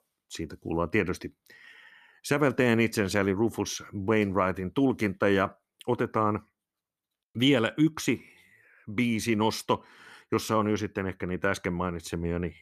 siitä kuullaan tietysti säveltäjän itsensä, eli Rufus Wainwrightin tulkinta. Ja otetaan vielä yksi nosto jossa on jo sitten ehkä niitä äsken mainitsemia,